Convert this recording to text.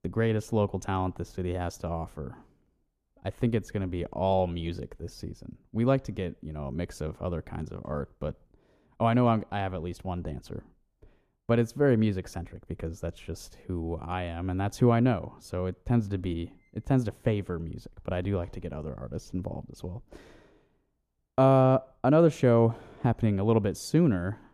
The greatest local talent this city has to offer. I think it's going to be all music this season. We like to get you know a mix of other kinds of art, but oh, I know I have at least one dancer, but it's very music centric because that's just who I am and that's who I know. So it tends to be it tends to favor music, but I do like to get other artists involved as well. Uh, another show happening a little bit sooner